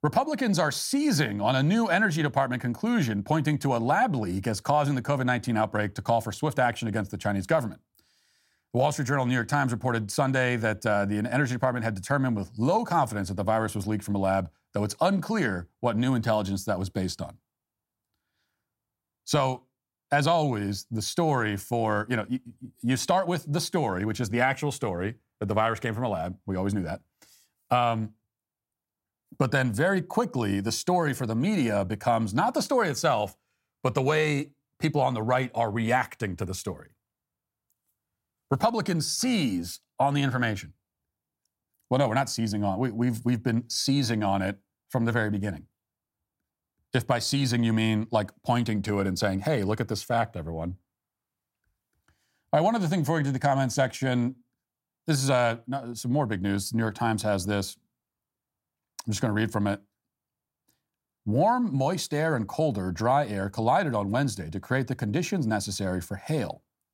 Republicans are seizing on a new Energy Department conclusion pointing to a lab leak as causing the COVID 19 outbreak to call for swift action against the Chinese government. The Wall Street Journal and New York Times reported Sunday that uh, the Energy Department had determined with low confidence that the virus was leaked from a lab, though it's unclear what new intelligence that was based on. So, as always, the story for you know, you start with the story, which is the actual story that the virus came from a lab. We always knew that. Um, but then very quickly, the story for the media becomes not the story itself, but the way people on the right are reacting to the story. Republicans seize on the information. Well, no, we're not seizing on it. We, we've, we've been seizing on it from the very beginning. If by seizing you mean like pointing to it and saying, hey, look at this fact, everyone. All right, one other thing before we do the comment section this is uh, some more big news. The New York Times has this. I'm just going to read from it. Warm, moist air and colder, dry air collided on Wednesday to create the conditions necessary for hail,